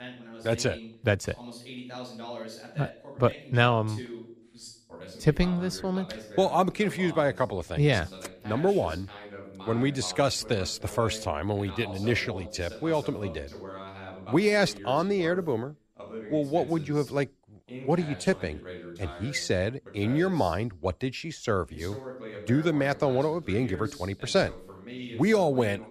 That's it. That's it. Uh, but now I'm. Tipping this woman? Well, I'm confused by a couple of things. Yeah. Number one, when we discussed this the first time, when we didn't initially tip, we ultimately did. We asked on the air to Boomer, well, what would you have like, what are you tipping? And he said, in your mind, what did she serve you? Do the math on what it would be and give her 20%. We all went